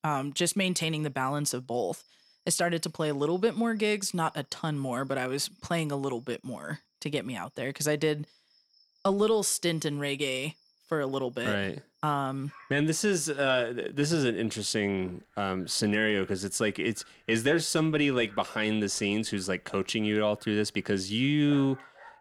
um, just maintaining the balance of both i started to play a little bit more gigs not a ton more but i was playing a little bit more to get me out there because i did a little stint in reggae for a little bit right. Um, Man, this is uh, this is an interesting um, scenario because it's like it's is there somebody like behind the scenes who's like coaching you all through this? Because you,